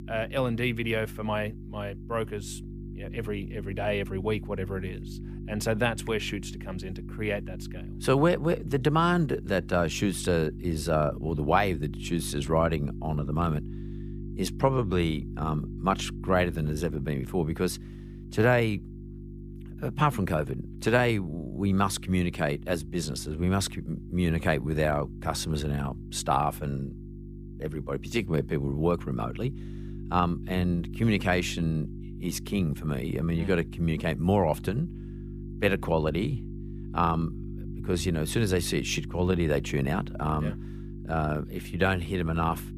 uh, L and D video for my my brokers. You know, every every day, every week, whatever it is. And so that's where Shootster comes in to create that scale. So where the demand that uh, Shootster is uh, or the wave that Shootster is riding on at the moment is probably um, much greater than has ever been before because today. Apart from COVID, today we must communicate as businesses. We must communicate with our customers and our staff and everybody, particularly people who work remotely. Um, and communication is king for me. I mean, you've got to communicate more often, better quality, um, because you know as soon as they see it shit quality, they tune out. Um, yeah. uh, if you don't hit them enough